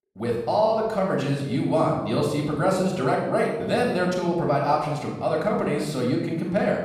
with all the coverages you want. You'll see Progressive's direct rate. Then their tool will provide options from other companies so you can compare.